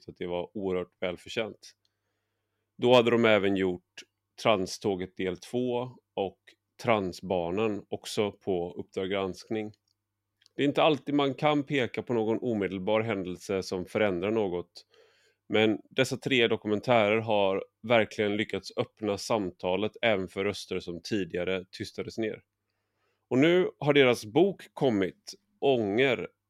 att det var oerhört välförtjänt. Då hade de även gjort Tranståget del 2 och Transbarnen också på Uppdrag granskning. Det är inte alltid man kan peka på någon omedelbar händelse som förändrar något. Men dessa tre dokumentärer har verkligen lyckats öppna samtalet även för röster som tidigare tystades ner. Och nu har deras bok kommit, Ånger,